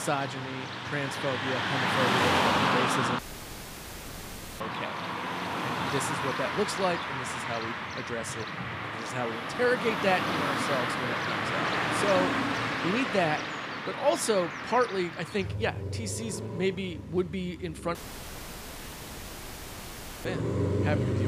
transphobia, homophobia, racism okay. Right. And this is what that looks like, and this is how we address it, and this is how we interrogate that in ourselves when it comes up. So we need that, but also partly, I think, yeah, TC's maybe would be in front thin, having yeah. to